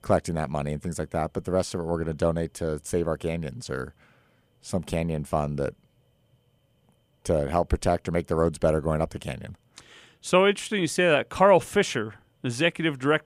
collecting that money and things like that. But the rest of it, we're going to donate to Save Our Canyons or some canyon fund that to help protect or make the roads better going up the canyon. So interesting you say that Carl Fisher, executive